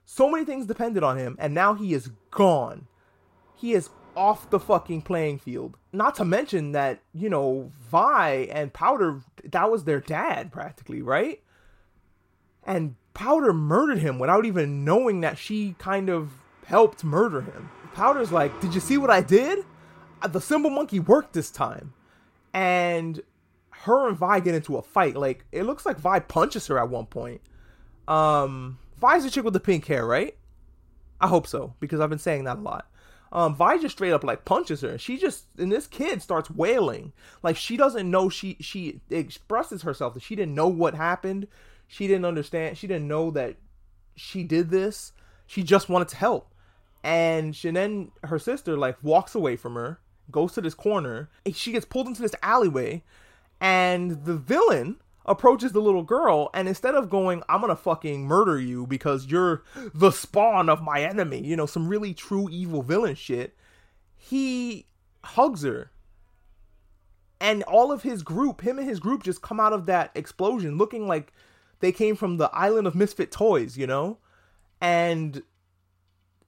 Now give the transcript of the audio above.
So many things depended on him. And now he is gone. He is off the fucking playing field. Not to mention that, you know, Vi and Powder, that was their dad practically, right? And Powder murdered him without even knowing that she kind of helped murder him. Powder's like, Did you see what I did? The symbol monkey worked this time. And her and Vi get into a fight. Like it looks like Vi punches her at one point. Um Vi's the chick with the pink hair, right? I hope so, because I've been saying that a lot. Um Vi just straight up like punches her and she just and this kid starts wailing. Like she doesn't know she she expresses herself that she didn't know what happened, she didn't understand, she didn't know that she did this. She just wanted to help. And she and then her sister like walks away from her goes to this corner and she gets pulled into this alleyway and the villain approaches the little girl and instead of going i'm gonna fucking murder you because you're the spawn of my enemy you know some really true evil villain shit he hugs her and all of his group him and his group just come out of that explosion looking like they came from the island of misfit toys you know and